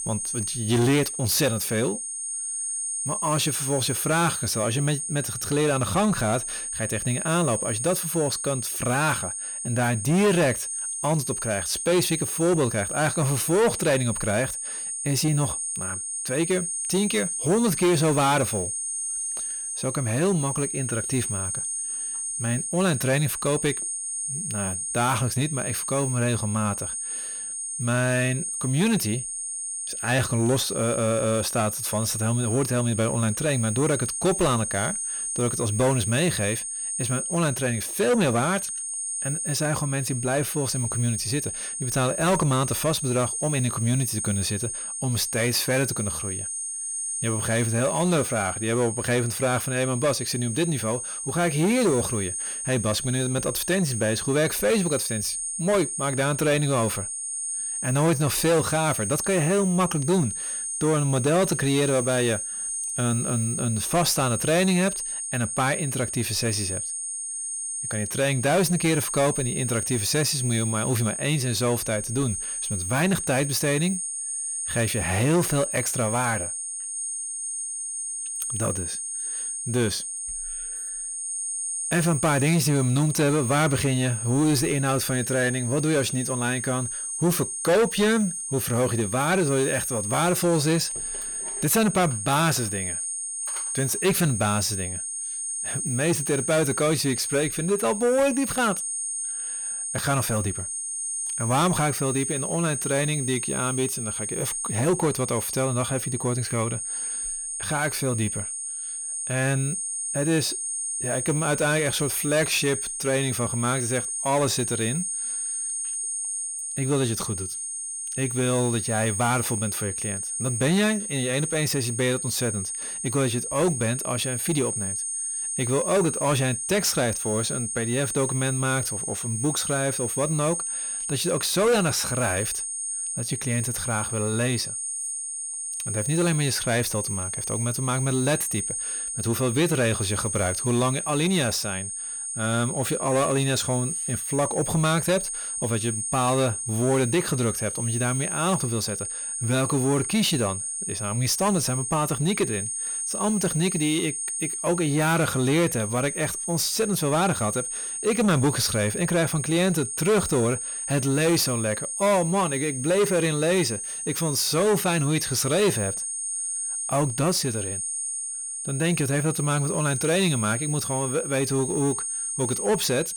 want, want je leert ontzettend veel. Maar als je vervolgens je vragen kan stellen, als je met het geleerde aan de gang gaat, ga je tegen dingen aanlopen. Als je dat vervolgens kan vragen en daar direct antwoord op krijgt, specifieke voorbeelden krijgt, eigenlijk een vervolgtraining op krijgt, is hij nog nou, twee keer, tien keer, honderd keer zo waardevol. Zo kan ik hem heel makkelijk interactief maken. Mijn online training verkoop ik nou, dagelijks niet, maar ik verkoop hem regelmatig. Mijn community. Dus eigenlijk los uh, uh, uh, staat het van. Dat staat helemaal, hoort helemaal niet bij een online training. Maar doordat ik het koppel aan elkaar. Doordat ik het als bonus meegeef, is mijn online training veel meer waard. En er zijn gewoon mensen die blijven volgens in mijn community zitten. Die betalen elke maand een vast bedrag om in een community te kunnen zitten. Om steeds verder te kunnen groeien. Die hebben op een gegeven moment een andere vraag. Die hebben op een gegeven moment de vraag van: hé hey man bas, ik zit nu op dit niveau. Hoe ga ik hierdoor groeien? Hé, hey Bas, ik ben nu met advertenties bezig. Hoe werk Facebook advertenties? Mooi, maak daar een training over. En nooit nog veel graver. Dat kan je heel makkelijk doen. Door een model te creëren waarbij je een, een, een vaststaande training hebt en een paar interactieve sessies hebt. Je kan je training duizenden keren verkopen en die interactieve sessies moet je maar, hoef je maar eens in zoveel tijd te doen. Dus met weinig tijdbesteding geef je heel veel extra waarde. Dat dus. Dus even een paar dingen die we benoemd hebben. Waar begin je? Hoe is de inhoud van je training? Wat doe je als je niet online kan? Hoe verkoop je hem? Hoe verhoog je de waarde? Zodat het echt wat waardevols is. Dit zijn een paar basisdingen. Tenminste, ik vind het basisdingen. De meeste therapeuten, coaches die ik spreek, vinden dit al behoorlijk diep gaat. Ik ga nog veel dieper. En waarom ga ik veel dieper? In de online training die ik je aanbied. En daar ga ik je even heel kort wat over vertellen. En dan geef je de kortingscode. Ga ik veel dieper. En het is. Ja, ik heb er uiteindelijk echt een soort flagship training van gemaakt. Het is dus echt alles zit erin. Ik wil dat je het goed doet. Ik wil dat jij waardevol bent voor je cliënt. En dat ben jij. In je één op één sessie ben je dat ontzettend. Ik wil dat je het ook bent als je een video opneemt. Ik wil ook dat als jij een tekst schrijft voor ons, een pdf-document maakt of, of een boek schrijft of wat dan ook, dat je het ook zo schrijft dat je cliënt het graag wil lezen. En het heeft niet alleen met je schrijfstijl te maken, het heeft ook met te maken met lettertypen. Met hoeveel witregels je gebruikt, hoe lang alinea's zijn. Um, of je alle alinea's gewoon in vlak opgemaakt hebt. Of dat je bepaalde woorden dik gedrukt hebt. Omdat je daar meer aandacht op wil zetten. Welke woorden kies je dan? Is namelijk nou niet standaard. Er zijn bepaalde technieken erin. Het zijn allemaal technieken die ik, ik ook in jaren geleerd heb. Waar ik echt ontzettend veel waarde gehad heb. Ik heb mijn boek geschreven. en ik krijg van cliënten terug door. Te het leest zo lekker. Oh man, ik, ik bleef erin lezen. Ik vond het zo fijn hoe je het geschreven hebt. Ook dat zit erin. Dan denk je, dat heeft dat te maken met online trainingen maken. Ik moet gewoon weten hoe ik. Hoe ik hoe ik het opzet.